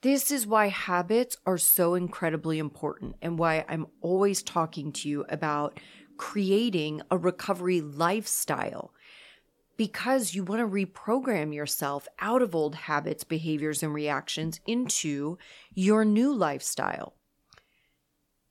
this is why habits are so incredibly important and why I'm always talking to you about creating a recovery lifestyle because you want to reprogram yourself out of old habits, behaviors, and reactions into your new lifestyle.